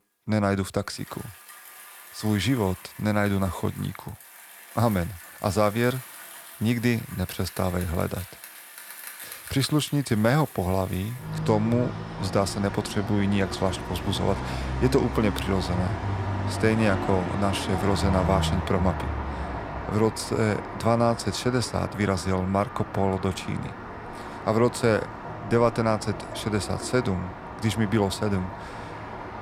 nenajdu v taxíku. Svůj život nenajdu na chodníku. Amen. A závier. Nikdy nepřestávej hľadať. Príslušníci mého pohlaví, k tomu zdá se nepotrebujú nijak zvlášť pozbuzovať. Je to úplne prirozené. Stejne ako naše vrozená vášeň pro mapy. V roce 1260 vyrazil Marco Polo do Číny. A v roce 1967, když mi bylo sedm,